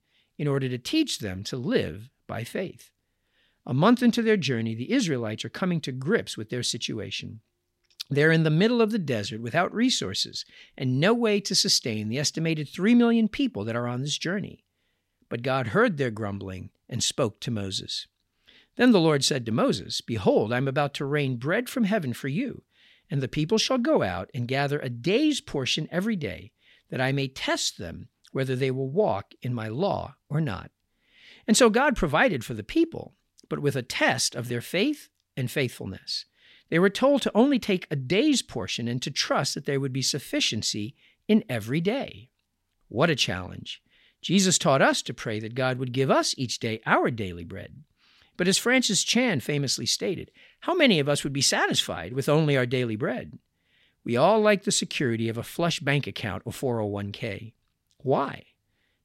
in order to teach them to live by faith. A month into their journey, the Israelites are coming to grips with their situation. They are in the middle of the desert without resources and no way to sustain the estimated three million people that are on this journey. But God heard their grumbling and spoke to Moses. Then the Lord said to Moses, Behold, I am about to rain bread from heaven for you. And the people shall go out and gather a day's portion every day, that I may test them whether they will walk in my law or not. And so God provided for the people, but with a test of their faith and faithfulness. They were told to only take a day's portion and to trust that there would be sufficiency in every day. What a challenge! Jesus taught us to pray that God would give us each day our daily bread. But as Francis Chan famously stated, how many of us would be satisfied with only our daily bread? We all like the security of a flush bank account or 401k. Why?